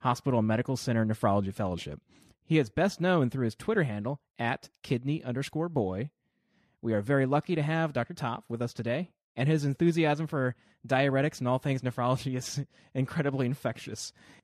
Hospital Medical Center nephrology fellowship. He is best known through his Twitter handle, at kidney underscore boy. We are very lucky to have Dr. Top with us today, and his enthusiasm for diuretics and all things nephrology is incredibly infectious.